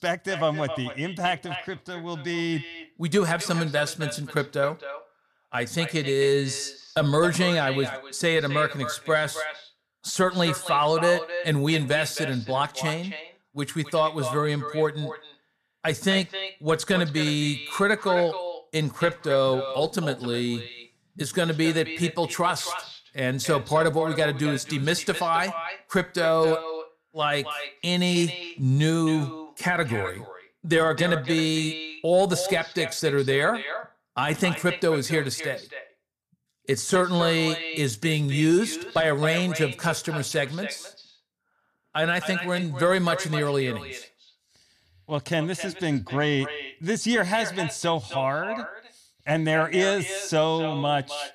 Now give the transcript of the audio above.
on what the impact of crypto will be. We do have some investments in crypto. I think it is emerging, I would say, at American Express. Certainly followed it and we invested in blockchain, which we thought was very important. I think what's going to be critical in crypto ultimately is going to be that people trust. And so part of what we got to do is demystify crypto like any new category. There are going to be all the skeptics that are there. I think crypto is here to stay it certainly is being used by a range of customer segments and i think we're in very much in the early innings well ken this has been great this year has been so hard and there is so much